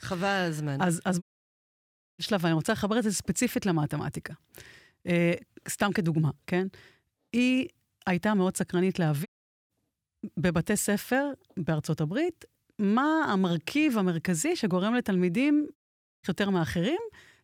על הזמן. אז, אז בואו המודל שלה, ואני רוצה לחבר את זה ספציפית למתמטיקה. Uh, סתם כדוגמה, כן? היא הייתה מאוד סקרנית להבין בבתי ספר בארצות הברית מה המרכיב המרכזי שגורם לתלמידים להצליח יותר מאחרים,